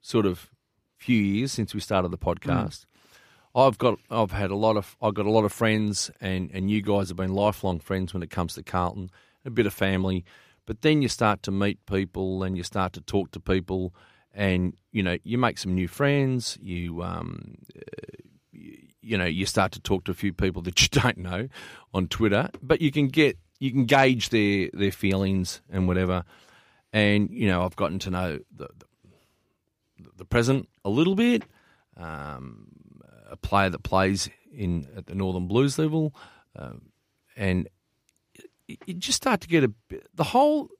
sort of few years since we started the podcast mm-hmm. i've got i've had a lot of i got a lot of friends and, and you guys have been lifelong friends when it comes to carlton a bit of family but then you start to meet people and you start to talk to people and you know you make some new friends you um, uh, you know you start to talk to a few people that you don't know on Twitter, but you can get you can gauge their their feelings and whatever and you know I've gotten to know the the, the present a little bit um, a player that plays in at the northern blues level um, and you just start to get a bit the whole